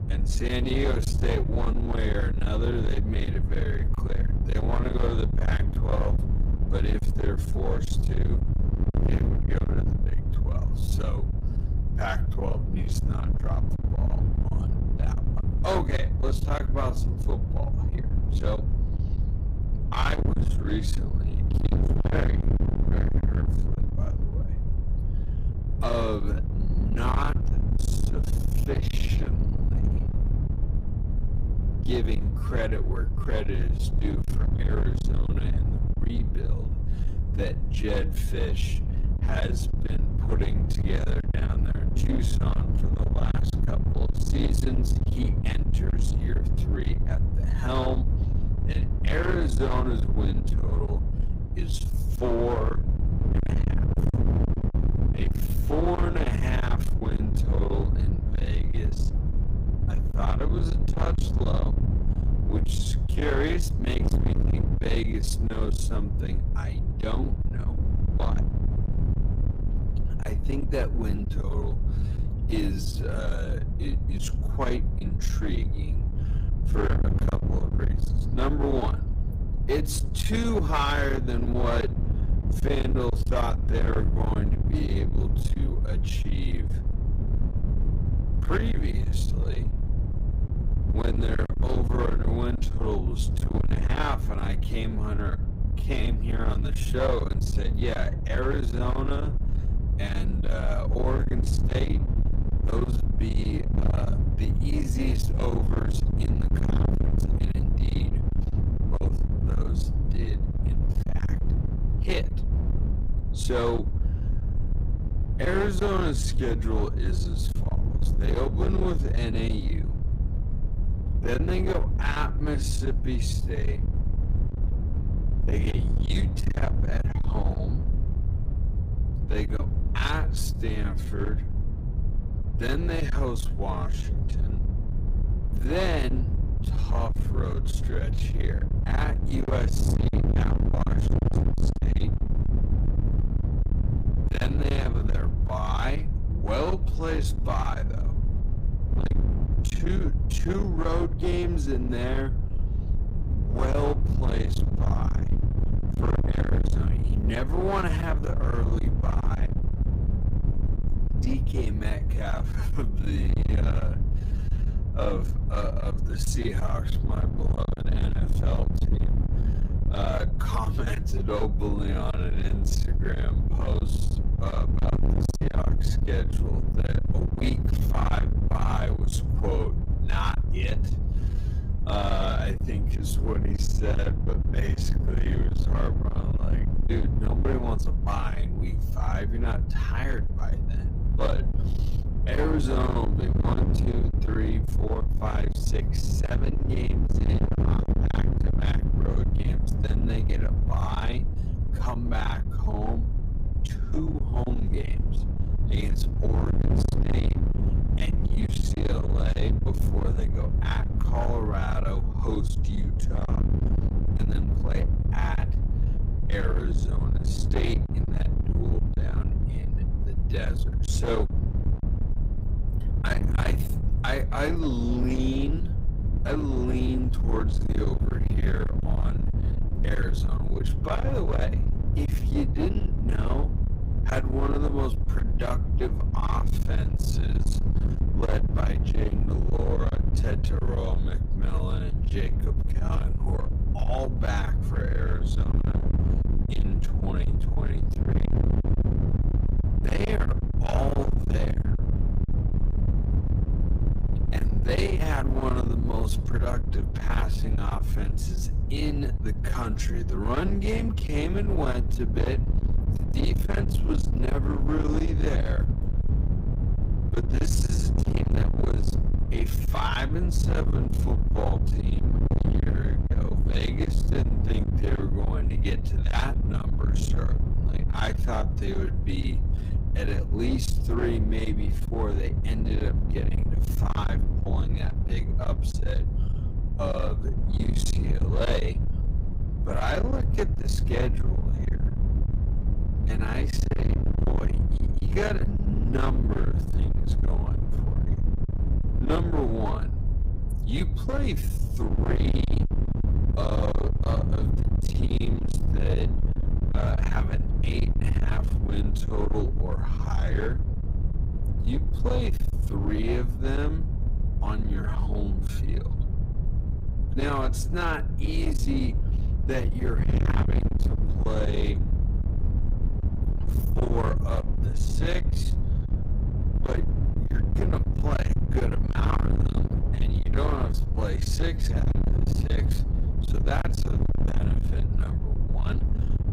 And San Diego State, one way or another, they've made it very clear. They want to go to the Pac 12, but if they're forced to, they would go to the Big 12. So, Pac 12 needs to not drop the ball on that one. Okay, let's talk about some football here. So, I was recently accused, very, very hurtfully, by the way, of not sufficiently giving credit where credit is due for Arizona and the rebuild that Jed Fish has been putting together down there in Tucson for the last couple of seasons. He enters year three at the helm, and Arizona's win total is four. And a half, a four and a half win total in Vegas. I thought it was a touch low, which is curious. Makes me think Vegas knows something I don't know, but I think that win total is uh is quite intriguing for a couple of reasons. Number one, it's too higher than what FanDuel thought they were going to be able to achieve previously when their over-under win total was two and a half. And I came hunter, came here on the show and said, Yeah, Arizona. And uh, Oregon State, those would be uh, the easiest overs in the conference. And indeed, both of those did, in fact, hit. So, Arizona's schedule is as follows they open with NAU, then they go at Mississippi State, they get UTEP at home, they go at Stanford, then they host Washington, then tough road stretch here at USC, at Washington State. Then they have their bye, well placed bye, though, like two, two road games in there. Well placed buy for Arizona. You never want to have the early buy. DK Metcalf of the uh of uh, of the Seahawks, my beloved NFL team, uh commented openly on an Instagram post about the Seahawks' schedule that a Week Five buy was quote not it. Uh, I think is what he said, but basically he was harping on like, dude, nobody wants a buy in Week Five. You're not tired by then. But Arizona will be one, two, three, four, five, six, seven games in off back to back road games. Then they get a buy, come back home. Two home games against Oregon State and UCLA before they go at Colorado, host Utah, and then play at Arizona State in that duel down in the desert. So i i I lean I lean towards the over here on Arizona. Which, by the way, if you didn't know, had one of the most productive offenses led by Jane Delora, Teteroa McMillan, and Jacob Cowling, who are all back for Arizona in 2023. They are all there. And they had one of the most productive passing offenses in the country. The run game came and went a bit. The defense was never really there. But this is a team that was a five and seven football team a year ago. Vegas didn't think they were going to get to that number, certainly. I thought they would be at at least three, maybe four. They ended up getting to five, pulling that big upset of UCLA. But I look at the schedule here and I say, boy, you got a number of things going for you. Number one, you play three. Uh, of the teams that uh, have an eight and a half win total or higher, you play three of them on your home field. Now, it's not easy that you're having to play four of the six, but you're going to play a good amount of them and you don't have to play six out of the six. So that's a benefit, number one.